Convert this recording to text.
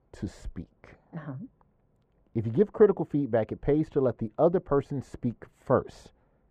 to speak. Uh-huh. If you give critical feedback, it pays to let the other person speak first.